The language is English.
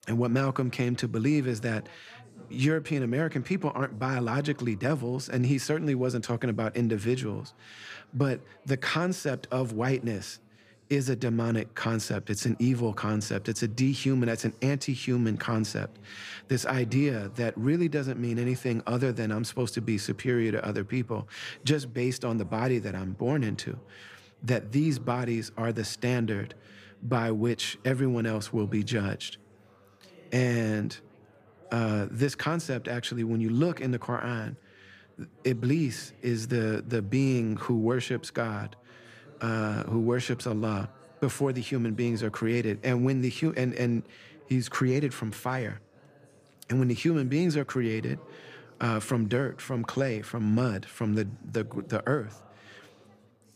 And what Malcolm came to believe is that. European American people aren't biologically devils, and he certainly wasn't talking about individuals. But the concept of whiteness is a demonic concept. It's an evil concept. It's a dehuman, that's an anti human concept. This idea that really doesn't mean anything other than I'm supposed to be superior to other people just based on the body that I'm born into, that these bodies are the standard by which everyone else will be judged. And uh, this concept actually, when you look in the Quran, Iblis is the, the being who worships God, uh, who worships Allah before the human beings are created. and when the hu- and, and he's created from fire. And when the human beings are created uh, from dirt, from clay, from mud, from the, the, the earth, uh,